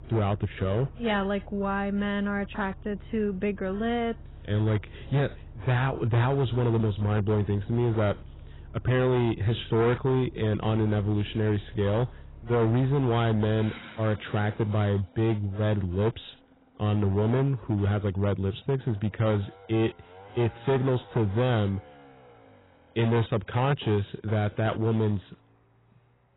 throughout the show. Yeah, like why men are attracted to bigger lips. And like yeah, that that was one of the most mind-blowing things to me is that apparently historically and on an evolutionary scale, the reason why men are attracted by big red lips on the woman who has like red lipsticks is because it it signals to them in their subconscious that that woman's